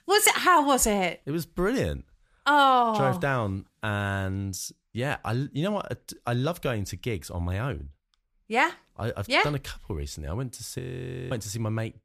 was it? How was it? It was brilliant oh Drove down and yeah, I you know what I, I love going to gigs on my own. Yeah, I, I've yeah. done a couple recently. I went to see went to see my mate